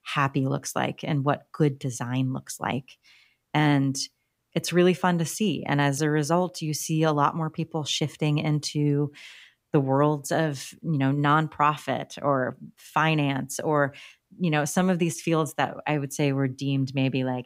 happy looks like and what good design looks like and it's really fun to see and as a result you see a lot more people shifting into the worlds of you know nonprofit or finance or you know some of these fields that I would say were deemed maybe